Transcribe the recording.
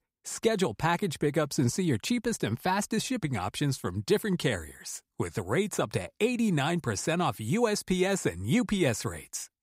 Schedule package pickups and see your cheapest and fastest shipping options from different carriers, with rates up to 89% off USPS and UPS rates.